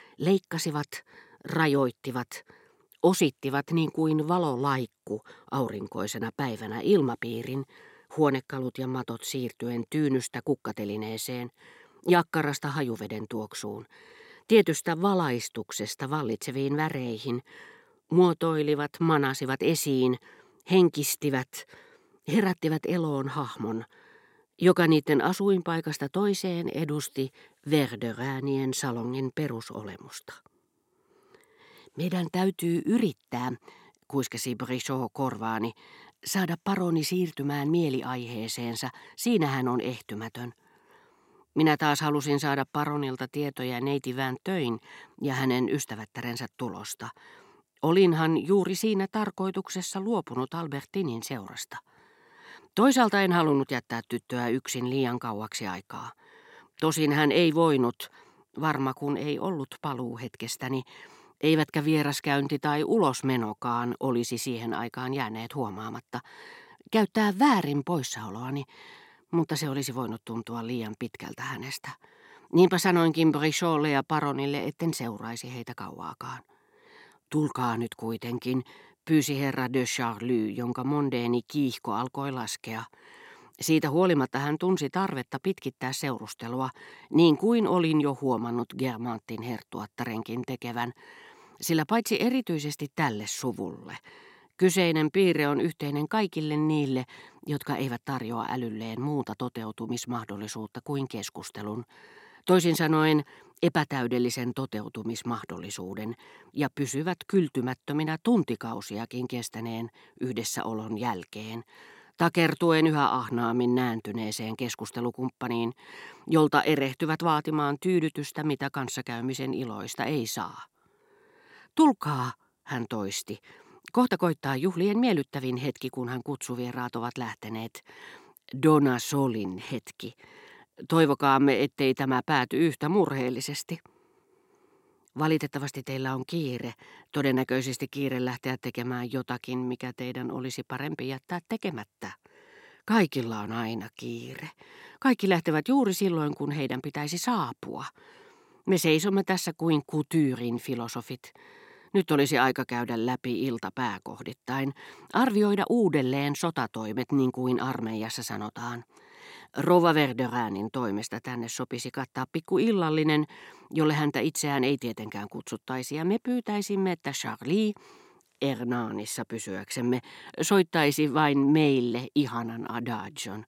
leikkasivat, rajoittivat, osittivat niin kuin valolaikku aurinkoisena päivänä ilmapiirin, huonekalut ja matot siirtyen tyynystä kukkatelineeseen, jakkarasta hajuveden tuoksuun, tietystä valaistuksesta vallitseviin väreihin, muotoilivat, manasivat esiin, henkistivät, herättivät eloon hahmon, joka niiden asuinpaikasta toiseen edusti verdöräänien salongin perusolemusta. Meidän täytyy yrittää, kuiskasi Brichot korvaani, saada paroni siirtymään mieliaiheeseensa, siinä hän on ehtymätön. Minä taas halusin saada paronilta tietoja neitivään töin ja hänen ystävättärensä tulosta. Olinhan juuri siinä tarkoituksessa luopunut Albertinin seurasta. Toisaalta en halunnut jättää tyttöä yksin liian kauaksi aikaa. Tosin hän ei voinut, varma kun ei ollut paluu hetkestäni, eivätkä vieraskäynti tai ulosmenokaan olisi siihen aikaan jääneet huomaamatta, käyttää väärin poissaoloani – mutta se olisi voinut tuntua liian pitkältä hänestä. Niinpä sanoinkin Bricholle ja Paronille, etten seuraisi heitä kauaakaan. Tulkaa nyt kuitenkin, pyysi herra de Charlie, jonka mondeeni kiihko alkoi laskea. Siitä huolimatta hän tunsi tarvetta pitkittää seurustelua, niin kuin olin jo huomannut Germantin herttuattarenkin tekevän, sillä paitsi erityisesti tälle suvulle – Kyseinen piirre on yhteinen kaikille niille, jotka eivät tarjoa älylleen muuta toteutumismahdollisuutta kuin keskustelun. Toisin sanoen epätäydellisen toteutumismahdollisuuden ja pysyvät kyltymättöminä tuntikausiakin kestäneen yhdessäolon jälkeen. Takertuen yhä ahnaammin nääntyneeseen keskustelukumppaniin, jolta erehtyvät vaatimaan tyydytystä, mitä kanssakäymisen iloista ei saa. Tulkaa, hän toisti kohta koittaa juhlien miellyttävin hetki, kunhan kutsuvieraat ovat lähteneet. Dona Solin hetki. Toivokaamme, ettei tämä pääty yhtä murheellisesti. Valitettavasti teillä on kiire. Todennäköisesti kiire lähteä tekemään jotakin, mikä teidän olisi parempi jättää tekemättä. Kaikilla on aina kiire. Kaikki lähtevät juuri silloin, kun heidän pitäisi saapua. Me seisomme tässä kuin kutyyrin filosofit. Nyt olisi aika käydä läpi ilta pääkohdittain. Arvioida uudelleen sotatoimet, niin kuin armeijassa sanotaan. Rova Verderänin toimesta tänne sopisi kattaa pikku illallinen, jolle häntä itseään ei tietenkään kutsuttaisi. Ja me pyytäisimme, että Charlie, Ernaanissa pysyäksemme, soittaisi vain meille ihanan Adagion.